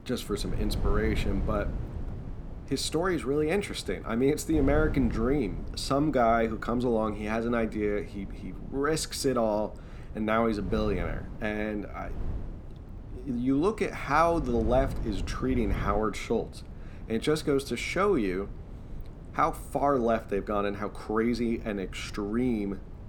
just for some inspiration but his story is really interesting. I mean, it's the American dream. Some guy who comes along, he has an idea, he, he risks it all and now he's a billionaire. And I you look at how the left is treating Howard Schultz and it just goes to show you how far left they've gone and how crazy and extreme